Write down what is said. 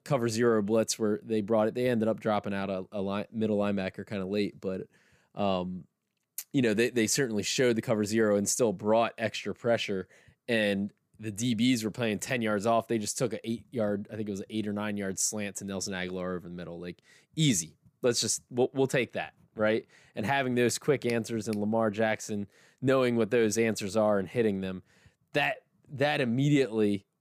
cover zero blitz where they brought it. They ended up dropping out a, a line, middle linebacker kind of late. But, um, you know, they, they certainly showed the cover zero and still brought extra pressure. And the DBs were playing 10 yards off. They just took an 8-yard, I think it was 8- or 9-yard slant to Nelson Aguilar over the middle. Like, easy. Let's just, we'll, we'll take that, right? And having those quick answers and Lamar Jackson knowing what those answers are and hitting them that, that immediately